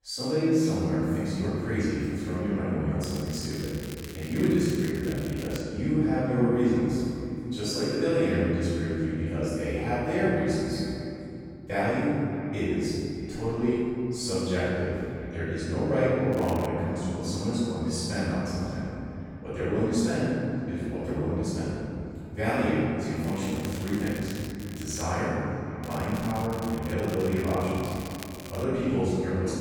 somebody somewhere thinks you're crazy for throwing your money away on something stupid. And you would disagree with them because you have your reasons. Just like the billionaire would disagree with you because they have their reasons. Value is totally subjective there is no right or wrong when it comes to what someone is willing to spend on something what they're willing to spend is what they're willing to spend value is a function of three things desire buying power and availability of options other people's air quotes